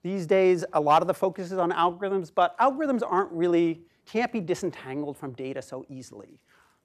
These days, a lot of the focus is on algorithms, but algorithms aren't really, can't be disentangled from data so easily.